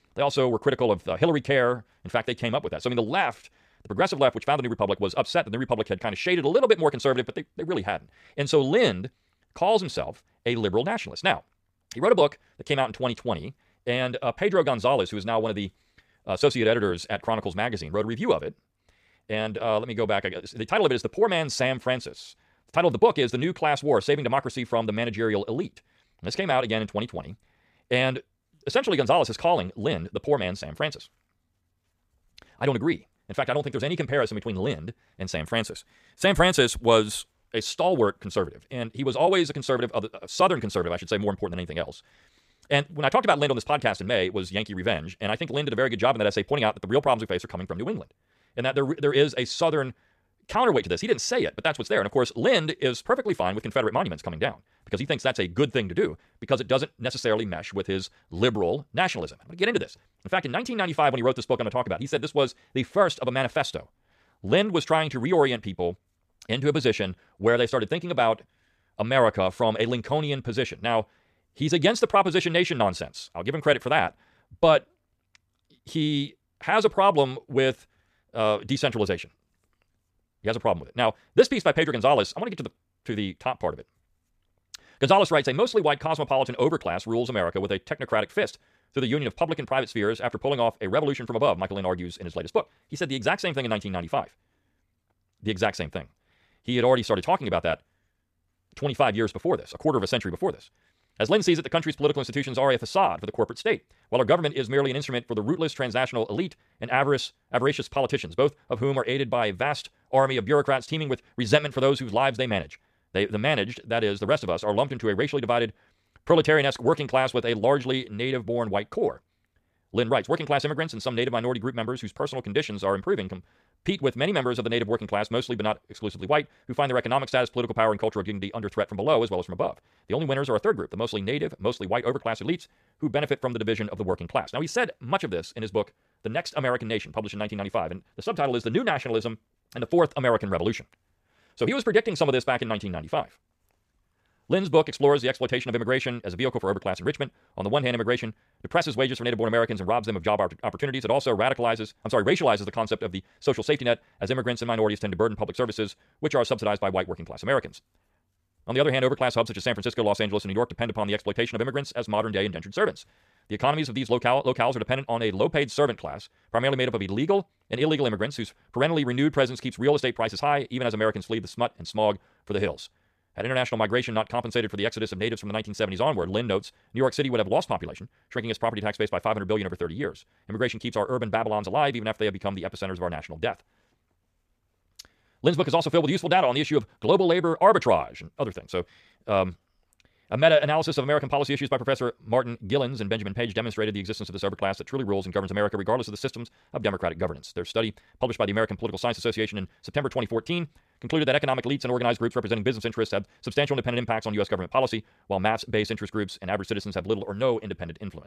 They also were critical of uh, Hillary Care. In fact, they came up with that. So, I mean, the left, the progressive left, which found the New Republic, was upset that the New Republic had kind of shaded a little bit more conservative, but they, they really hadn't. And so Lind calls himself. A liberal nationalist. Now, he wrote a book that came out in 2020, and uh, Pedro Gonzalez, who is now one of the uh, associate editors at Chronicles magazine, wrote a review of it. And uh, let me go back. I guess the title of it is The Poor Man's Sam Francis. The title of the book is The New Class War Saving Democracy from the Managerial Elite. And this came out again in 2020. And Essentially, Gonzalez is calling Lind the poor man Sam Francis. I don't agree. In fact, I don't think there's any comparison between Lind and Sam Francis. Sam Francis was a stalwart conservative, and he was always a conservative, a southern conservative, I should say, more important than anything else. And when I talked about Lind on this podcast in May, it was Yankee Revenge. And I think Lind did a very good job in that essay, pointing out that the real problems we face are coming from New England and that there, there is a Southern counterweight to this. He didn't say it, but that's what's there. And of course, Lind is perfectly fine with Confederate monuments coming down because he thinks that's a good thing to do because it doesn't necessarily mesh with his liberal nationalism. I'm going to get into this. In fact in 1995 when he wrote this book I'm going to talk about he said this was the first of a manifesto. Lind was trying to reorient people into a position where they started thinking about America from a Lincolnian position. Now he's against the proposition nation nonsense. I'll give him credit for that. But he has a problem with uh, decentralization. He has a problem with it. Now, this piece by Pedro Gonzalez, I want to get to the, to the top part of it. Gonzalez writes A mostly white cosmopolitan overclass rules America with a technocratic fist through the union of public and private spheres after pulling off a revolution from above, Michael Lynn argues in his latest book. He said the exact same thing in 1995. The exact same thing he had already started talking about that 25 years before this, a quarter of a century before this. as lynn sees it, the country's political institutions are a facade for the corporate state, while our government is merely an instrument for the rootless transnational elite and avarice, avaricious politicians, both of whom are aided by a vast army of bureaucrats teeming with resentment for those whose lives they manage. They, the managed, that is, the rest of us, are lumped into a racially divided, proletarianesque working class with a largely native born white core. Lynn writes, working class immigrants and some native minority group members whose personal conditions are improving compete with many members of the native working class, mostly but not exclusively white, who find their economic status, political power, and cultural dignity under threat from below as well as from above. The only winners are a third group, the mostly native, mostly white overclass elites, who benefit from the division of the working class. Now he said much of this in his book, "The Next American Nation," published in 1995, and the subtitle is "The New Nationalism and the Fourth American Revolution." So he was predicting some of this back in 1995. Lynn's book explores the exploitation of immigration as a vehicle for overclass enrichment, on the one hand, immigration depresses wages for native-born americans and robs them of job op- opportunities it also radicalizes i'm sorry racializes the concept of the social safety net as immigrants and minorities tend to burden public services which are subsidized by white working-class americans on the other hand overclass hubs such as san francisco los angeles and new york depend upon the exploitation of immigrants as modern-day indentured servants the economies of these local- locales are dependent on a low-paid servant class Primarily made up of illegal and illegal immigrants, whose perennially renewed presence keeps real estate prices high, even as Americans flee the smut and smog for the hills. Had international migration not compensated for the exodus of natives from the 1970s onward, Lynn notes, New York City would have lost population, shrinking its property tax base by 500 billion over 30 years. Immigration keeps our urban Babylons alive, even after they have become the epicenters of our national death. Lin's book is also filled with useful data on the issue of global labor arbitrage and other things. So, um, a meta analysis of American policy issues by Professor Martin Gillens and Benjamin Page demonstrated the existence of this overclass that truly rules and governs America regardless of the systems of democratic governance. Their study, published by the American Political Science Association in September 2014, Concluded that economic elites and organized groups representing business interests have substantial independent impacts on US government policy, while mass based interest groups and average citizens have little or no independent